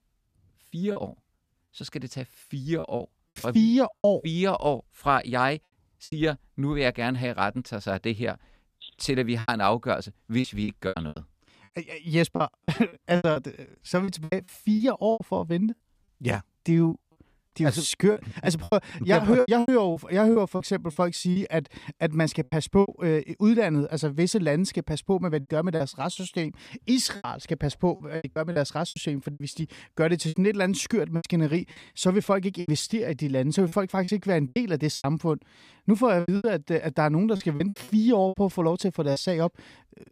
fire år, så skal det tage fire år. For fire år. Fire år fra jeg siger nu vil jeg gerne have retten tage sig det her, til at vi har en afgørelse, hvis vi ikke gør noget. Jesper, altså så er vi tilbage fire år for at vente. Ja, det er jo... De er altså, jo skørt. altså prøv at, Jeg hører, jeg hører, jo, jeg hører for eksempel folk sige, at, at man skal passe på øh, udlandet, altså visse lande skal passe på med, hvad de gør med deres retssystem. Israel skal passe på, hvad de gør med deres retssystem, fordi hvis de gør det til sådan et eller andet skørt maskineri, så vil folk ikke investere i de lande, så vil folk faktisk ikke være en del af det samfund. Nu får jeg at vide, at, at der er nogen, der skal vente fire år på at få lov til at få deres sag op.